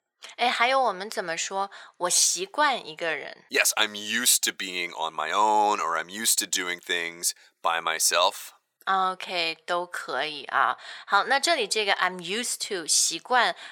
诶, yes, I'm used to being on my own, or I'm used to doing things by myself. ok 都可以啊 okay, 好,那这里这个 I'm used to, 习惯